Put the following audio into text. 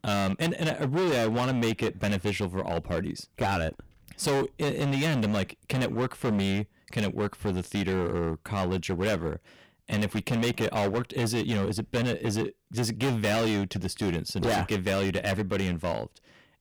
and and I, really, I want to make it beneficial for all parties. Got it. So in, in the end, I'm like, can it work for me? Can it work for the theater or college or whatever? And if we can make it all work, is it you know is it bene- is it does it give value to the students and does yeah. it give value to everybody involved?